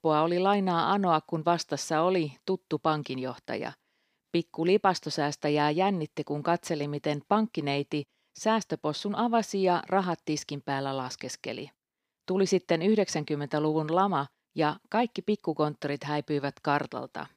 oli lainaa anoa, kun vastassa oli tuttu pankinjohtaja. Pikku lipastosäästäjää jännitti, kun katseli, miten pankkineiti säästöpossun avasi ja rahat tiskin päällä laskeskeli. Tuli sitten 90-luvun lama. Ja kaikki pikkukonttorit häipyivät kartalta.